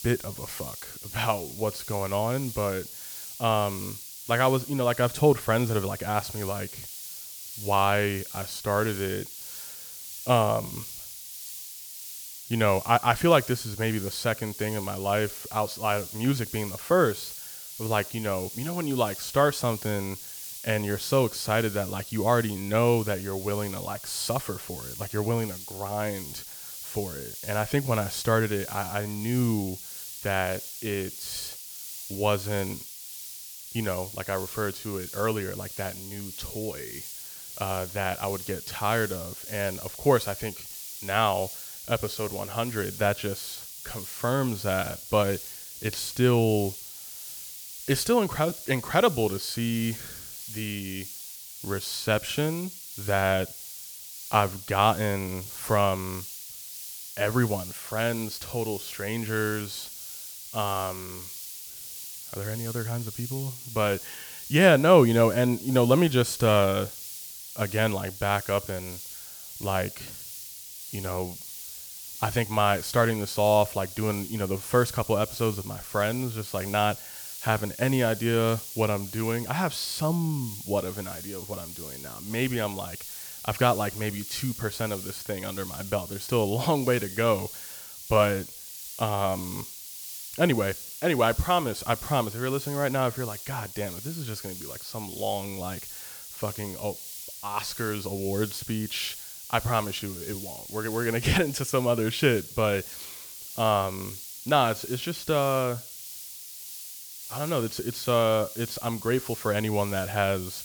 bit of a fuck about what's going on but um like i was you know like i've told friends that have like asked me like why i started it um you know, I, I feel like this is maybe the second thing in my life outside of music being the first was like, you know, you know, when you like start something and you're so excited that like you already know that you're willing to like suffer for it, like you're willing to grind for it. And I think when I started it, I, I knew that it wasn't, you know, like I referred to it earlier, like that new toy uh, that I would get tired of. And of course, I think now episode 100 that just confirms that but it's still it's still incre- incredible to see the reception that I've gotten from everyone friends total strangers um are there any other kinds of people but yeah no you know and you know let me just uh again like back up and like you know I think my starting this off, like doing, you know, the first couple of episodes with my friends, just like not having any idea what I'm doing. I have somewhat of an idea of what I'm doing now. Maybe I'm like, I've got like maybe 2% of this thing under my belt. There's still a long way to go. But um, anyway, anyway, I promise, I promise, if you're listening right now, if you're like, God damn it, this is just gonna be like some long, like fucking oh, Oscars award speech. I promise you it won't, we're, we're going to get into some other shit, but, um, nah, it's, it's just, uh, I don't know. It's, it's, uh, it's, I'm grateful for anyone that has